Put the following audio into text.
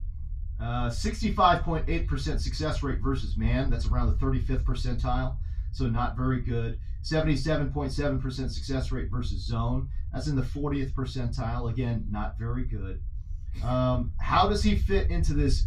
uh, 65.8% success rate versus man. That's around the 35th percentile. So, not very good. 77.7% success rate versus zone. That's in the 40th percentile. Again, not very good. Um, how does he fit into this